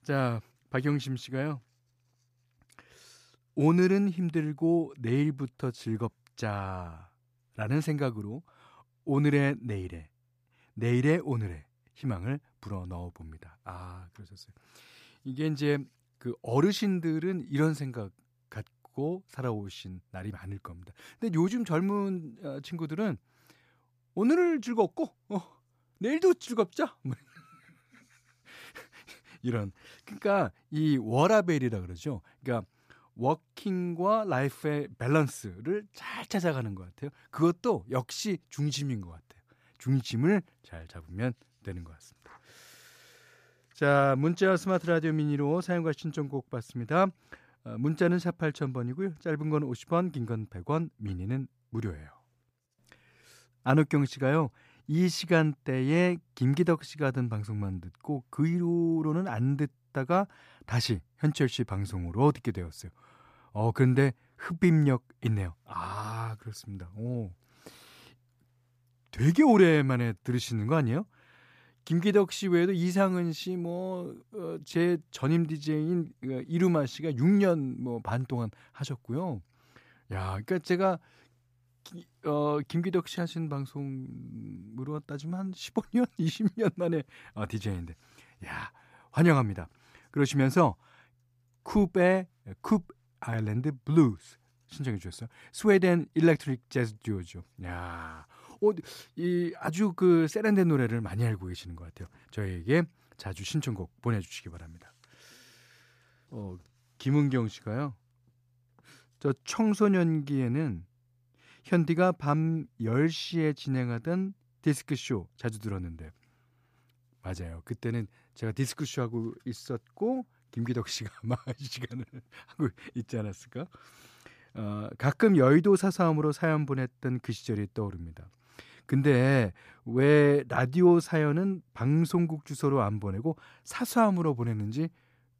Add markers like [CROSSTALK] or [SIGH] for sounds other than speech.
자, 박영심 씨가요. 오늘은 힘들고 내일부터 즐겁자 라는 생각으로 오늘의 내일에 내일의, 내일의 오늘에 희망을 불어넣어 봅니다. 아, 그러셨어요. 이게 이제 그 어르신들은 이런 생각 갖고 살아오신 날이 많을 겁니다. 근데 요즘 젊은 친구들은 오늘은 즐겁고, 어, 내일도 즐겁죠. [LAUGHS] 이런, 그러니까 이워라벨이라 그러죠. 그러니까 워킹과 라이프의 밸런스를 잘 찾아가는 것 같아요. 그것도 역시 중심인 것 같아요. 중심을 잘 잡으면 되는 것 같습니다. 자, 문자 스마트 라디오 미니로 사용과 신청 꼭 받습니다. 문자는 48,000번이고요. 짧은 건 50원, 긴건 100원, 미니는 무료예요. 안옥경 씨가요. 이 시간 대에 김기덕 씨가 하던 방송만 듣고 그 이후로는 안 듣다가 다시 현철 씨 방송으로 듣게 되었어요. 어 그런데 흡입력 있네요. 아 그렇습니다. 오 되게 오래 만에 들으시는 거 아니에요? 김기덕 씨 외에도 이상은 씨, 뭐제 어, 전임 디제인 이루마 씨가 6년 뭐반 동안 하셨고요. 야 그러니까 제가 어, 김기덕 씨 하신 방송 으로따다지만 15년 20년 만에 어, 디 j 인인데 환영합니다 그러시면서 쿠페 쿱 아일랜드 블루스 신청해 주셨어요 스웨덴 일렉트릭 재즈 듀오죠이 어, 아주 그 세련된 노래를 많이 알고 계시는 것 같아요 저에게 자주 신청곡 보내주시기 바랍니다 어 김은경 씨가요 저 청소년기에는 현디가 밤 10시에 진행하던 디스크쇼 자주 들었는데 맞아요 그때는 제가 디스크쇼 하고 있었고 김기덕 씨가 아마 [LAUGHS] 이 시간을 하고 있지 않았을까 어, 가끔 여의도 사소함으로 사연 보냈던 그 시절이 떠오릅니다 근데 왜 라디오 사연은 방송국 주소로 안 보내고 사소함으로 보냈는지